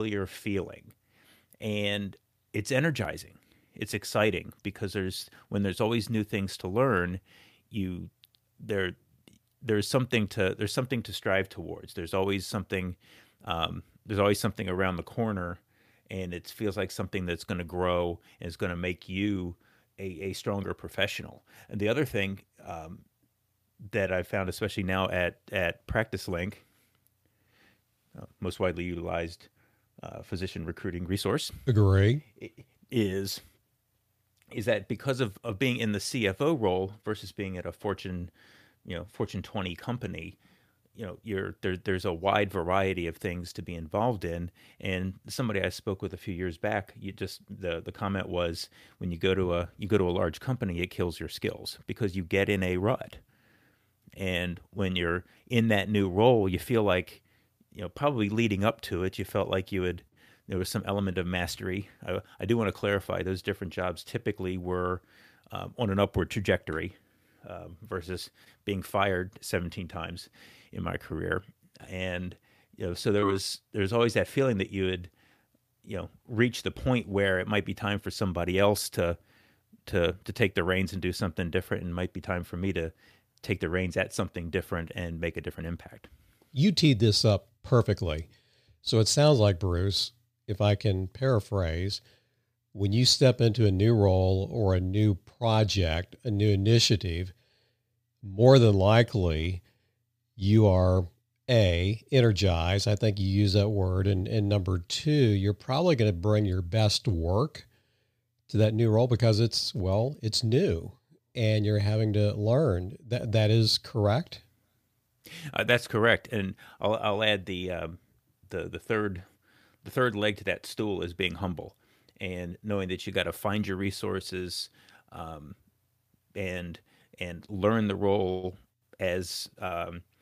feeling. And it's energizing. It's exciting because there's when there's always new things to learn, you there there's something to there's something to strive towards. There's always something, um there's always something around the corner and it feels like something that's gonna grow and is gonna make you a a stronger professional. And the other thing, um that I found, especially now at at Practice Link, uh, most widely utilized uh, physician recruiting resource. Agree is is that because of, of being in the CFO role versus being at a fortune, you know, Fortune twenty company, you know, you're there, there's a wide variety of things to be involved in. And somebody I spoke with a few years back, you just the the comment was when you go to a you go to a large company, it kills your skills because you get in a rut. And when you're in that new role, you feel like, you know, probably leading up to it, you felt like you had there was some element of mastery. I, I do want to clarify; those different jobs typically were um, on an upward trajectory uh, versus being fired seventeen times in my career. And you know, so there was there's always that feeling that you had, you know, reach the point where it might be time for somebody else to to to take the reins and do something different, and it might be time for me to take the reins at something different and make a different impact. you teed this up perfectly so it sounds like bruce if i can paraphrase when you step into a new role or a new project a new initiative more than likely you are a energized i think you use that word and, and number two you're probably going to bring your best work to that new role because it's well it's new and you're having to learn that that is correct uh, that's correct and i'll i'll add the um the the third the third leg to that stool is being humble and knowing that you got to find your resources um and and learn the role as um